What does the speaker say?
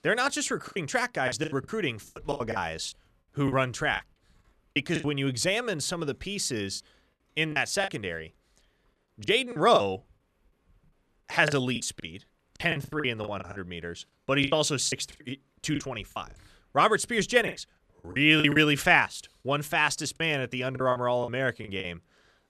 they're not just recruiting track guys they're recruiting football guys who run track because when you examine some of the pieces in that secondary jaden Rowe has elite speed 103 in the 100 meters but he's also 63 225 robert spears jennings Really, really fast, one fastest man at the Under Armor All American game